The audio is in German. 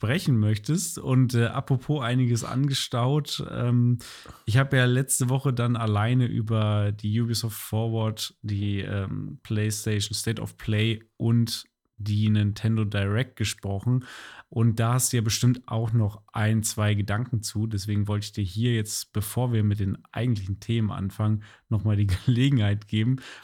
möchtest. Und äh, apropos einiges angestaut, ähm, ich habe ja letzte Woche dann alleine über die Ubisoft Forward, die ähm, Playstation, State of Play und die Nintendo Direct gesprochen und da hast du ja bestimmt auch noch ein, zwei Gedanken zu. Deswegen wollte ich dir hier jetzt, bevor wir mit den eigentlichen Themen anfangen, nochmal die Gelegenheit geben.